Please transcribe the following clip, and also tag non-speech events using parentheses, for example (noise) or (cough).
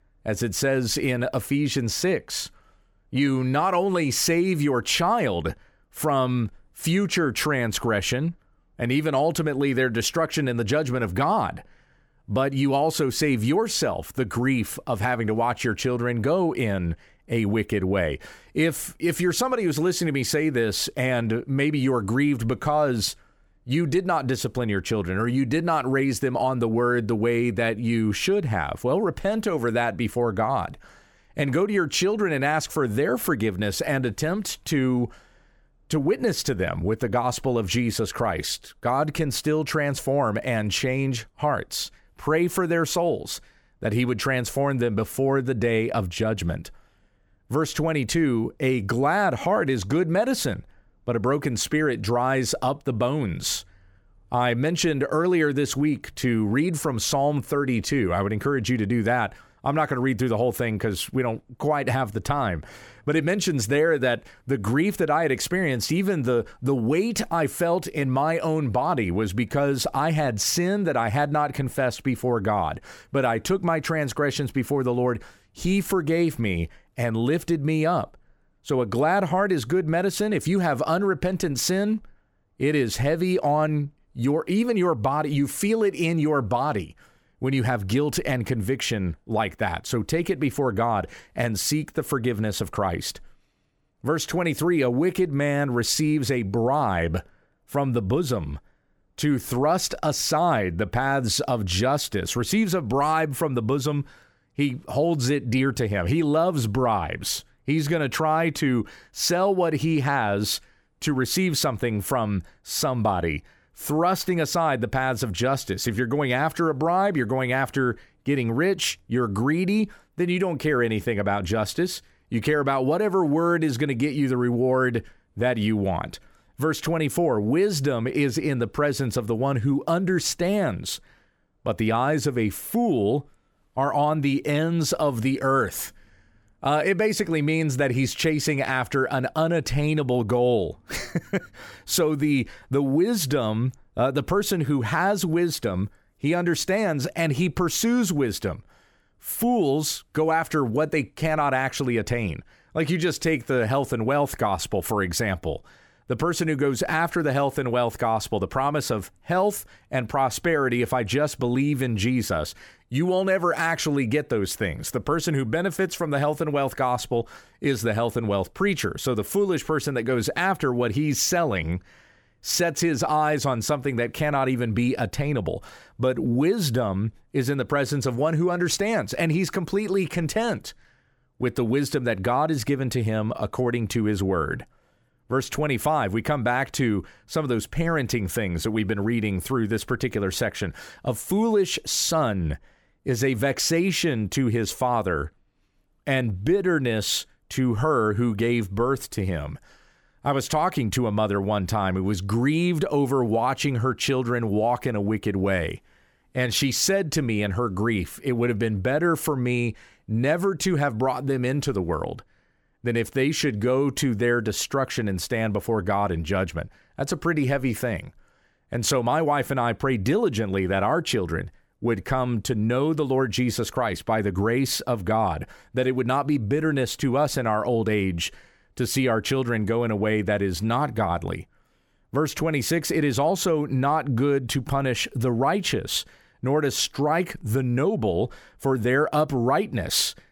as it says in Ephesians 6. You not only save your child from future transgression, and even ultimately their destruction in the judgment of God, but you also save yourself the grief of having to watch your children go in a wicked way. If if you're somebody who's listening to me say this and maybe you are grieved because you did not discipline your children or you did not raise them on the word the way that you should have, well repent over that before God and go to your children and ask for their forgiveness and attempt to to witness to them with the gospel of Jesus Christ. God can still transform and change hearts. Pray for their souls that he would transform them before the day of judgment. Verse 22: A glad heart is good medicine, but a broken spirit dries up the bones. I mentioned earlier this week to read from Psalm 32. I would encourage you to do that. I'm not going to read through the whole thing because we don't quite have the time, but it mentions there that the grief that I had experienced, even the the weight I felt in my own body, was because I had sin that I had not confessed before God. But I took my transgressions before the Lord; He forgave me and lifted me up. So a glad heart is good medicine. If you have unrepentant sin, it is heavy on your even your body. You feel it in your body. When you have guilt and conviction like that. So take it before God and seek the forgiveness of Christ. Verse 23 a wicked man receives a bribe from the bosom to thrust aside the paths of justice. Receives a bribe from the bosom, he holds it dear to him. He loves bribes. He's going to try to sell what he has to receive something from somebody. Thrusting aside the paths of justice. If you're going after a bribe, you're going after getting rich, you're greedy, then you don't care anything about justice. You care about whatever word is going to get you the reward that you want. Verse 24 Wisdom is in the presence of the one who understands, but the eyes of a fool are on the ends of the earth. Uh, it basically means that he's chasing after an unattainable goal. (laughs) so the the wisdom, uh, the person who has wisdom, he understands and he pursues wisdom. Fools go after what they cannot actually attain. Like you just take the health and wealth gospel, for example. The person who goes after the health and wealth gospel, the promise of health and prosperity, if I just believe in Jesus, you will never actually get those things. The person who benefits from the health and wealth gospel is the health and wealth preacher. So the foolish person that goes after what he's selling sets his eyes on something that cannot even be attainable. But wisdom is in the presence of one who understands, and he's completely content with the wisdom that God has given to him according to his word. Verse 25, we come back to some of those parenting things that we've been reading through this particular section. A foolish son is a vexation to his father and bitterness to her who gave birth to him. I was talking to a mother one time who was grieved over watching her children walk in a wicked way. And she said to me in her grief, It would have been better for me never to have brought them into the world. Than if they should go to their destruction and stand before God in judgment. That's a pretty heavy thing. And so my wife and I pray diligently that our children would come to know the Lord Jesus Christ by the grace of God, that it would not be bitterness to us in our old age to see our children go in a way that is not godly. Verse 26 It is also not good to punish the righteous, nor to strike the noble for their uprightness.